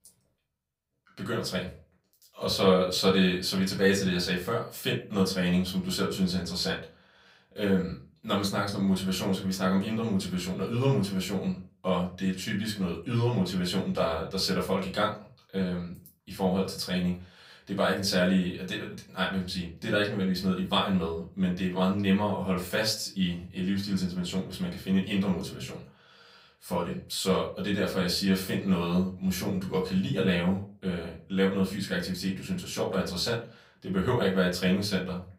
Begynd at træne. Og så, så, er, det, så er vi tilbage til det, jeg sagde før. Find noget træning, som du selv synes er interessant. Øhm, når man snakker om motivation, så kan vi snakke om indre motivation og ydre motivation og det er typisk noget ydre motivation, der, der sætter folk i gang øh, i forhold til træning. Det er bare ikke en særlig... Det, nej, hvad kan man sige, det, er der ikke nødvendigvis noget i vejen med, men det er meget nemmere at holde fast i et livsstilsintervention, hvis man kan finde en indre motivation for det. Så, og det er derfor, jeg siger, find noget motion, du godt kan lide at lave. Øh, lav noget fysisk aktivitet, du synes er sjovt og interessant. Det behøver ikke være et træningscenter.